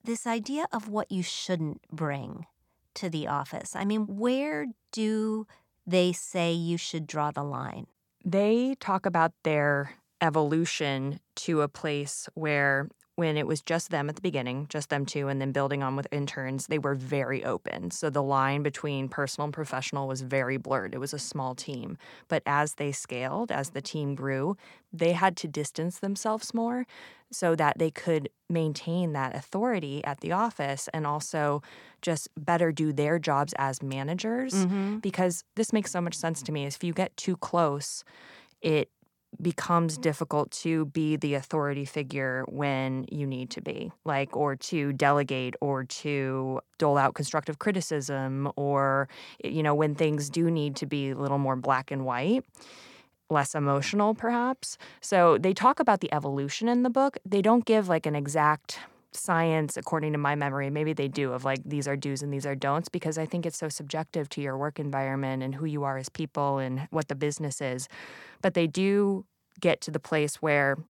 this idea of what you shouldn't bring to the office. I mean, where do they say you should draw the line? They talk about their evolution to a place where. When it was just them at the beginning, just them two, and then building on with interns, they were very open. So the line between personal and professional was very blurred. It was a small team. But as they scaled, as the team grew, they had to distance themselves more so that they could maintain that authority at the office and also just better do their jobs as managers. Mm-hmm. Because this makes so much sense to me is if you get too close, it Becomes difficult to be the authority figure when you need to be, like, or to delegate or to dole out constructive criticism, or, you know, when things do need to be a little more black and white, less emotional perhaps. So they talk about the evolution in the book. They don't give like an exact Science, according to my memory, maybe they do, of like these are do's and these are don'ts, because I think it's so subjective to your work environment and who you are as people and what the business is. But they do get to the place where